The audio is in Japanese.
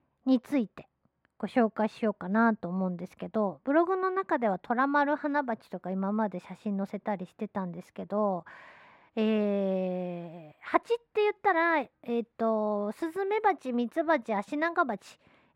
ついてご紹介しようかなと思うんですけどブログの中では虎丸花鉢とか今まで写真載せたりしてたんですけどえー、蜂って言ったら、えっ、ー、と、スズメバチ、ミツバチ、アシナガバチ